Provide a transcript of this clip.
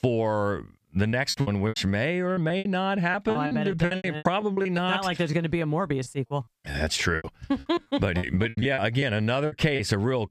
the next one, which may or may not happen, oh, depending—probably not. Not like there's going to be a Morbius sequel. Yeah, that's true, but but yeah, again, another case, a real